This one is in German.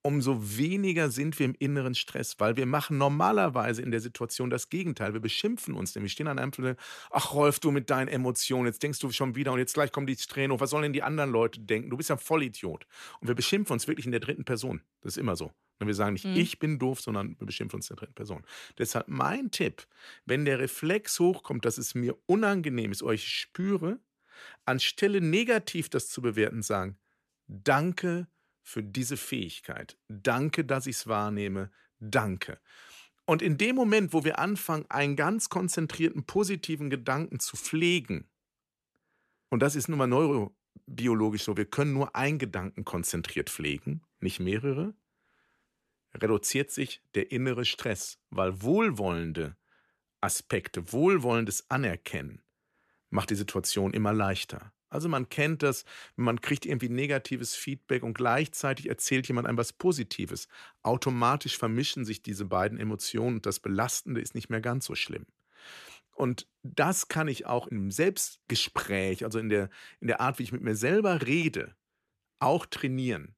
umso weniger sind wir im inneren Stress, weil wir machen normalerweise in der Situation das Gegenteil. Wir beschimpfen uns, nämlich wir stehen an einem, Platt, ach Rolf, du mit deinen Emotionen, jetzt denkst du schon wieder und jetzt gleich kommt die Tränen, was sollen denn die anderen Leute denken? Du bist ja ein Vollidiot. Und wir beschimpfen uns wirklich in der dritten Person. Das ist immer so. Und wir sagen nicht, hm. ich bin doof, sondern wir beschimpfen uns in der dritten Person. Deshalb mein Tipp, wenn der Reflex hochkommt, dass es mir unangenehm ist, euch spüre, anstelle negativ das zu bewerten, sagen, danke für diese Fähigkeit, danke, dass ich es wahrnehme, danke. Und in dem Moment, wo wir anfangen, einen ganz konzentrierten, positiven Gedanken zu pflegen, und das ist nun mal neurobiologisch so, wir können nur einen Gedanken konzentriert pflegen, nicht mehrere, reduziert sich der innere Stress, weil wohlwollende Aspekte, wohlwollendes Anerkennen, Macht die Situation immer leichter. Also, man kennt das, man kriegt irgendwie negatives Feedback und gleichzeitig erzählt jemand etwas was Positives. Automatisch vermischen sich diese beiden Emotionen und das Belastende ist nicht mehr ganz so schlimm. Und das kann ich auch im Selbstgespräch, also in der, in der Art, wie ich mit mir selber rede, auch trainieren.